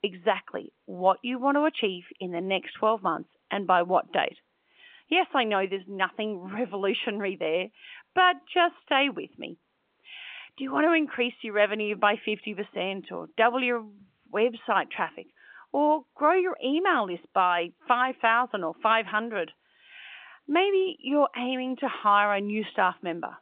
exactly what you want to achieve in the next 12 months and by what date yes i know there's nothing revolutionary there but just stay with me do you want to increase your revenue by 50% or double your Website traffic or grow your email list by 5,000 or 500. Maybe you're aiming to hire a new staff member.